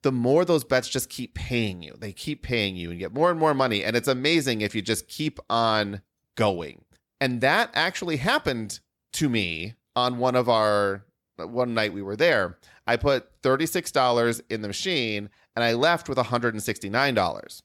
the more those bets just keep paying you. They keep paying you and get more and more money. And it's amazing if you just keep on going. And that actually happened to me on one of our one night we were there. I put $36 in the machine and I left with